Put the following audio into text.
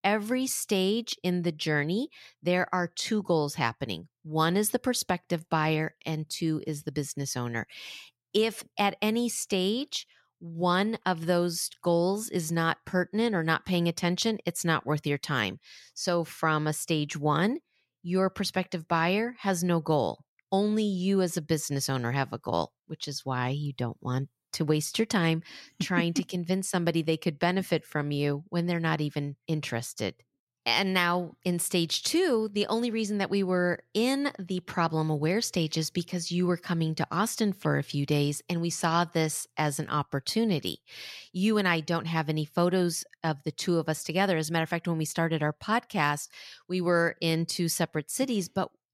every stage in the journey, there are two goals happening one is the prospective buyer, and two is the business owner. If at any stage one of those goals is not pertinent or not paying attention, it's not worth your time. So, from a stage one, your prospective buyer has no goal. Only you, as a business owner, have a goal, which is why you don't want to waste your time trying to convince somebody they could benefit from you when they're not even interested. And now in stage two, the only reason that we were in the problem aware stage is because you were coming to Austin for a few days and we saw this as an opportunity. You and I don't have any photos of the two of us together. As a matter of fact, when we started our podcast, we were in two separate cities, but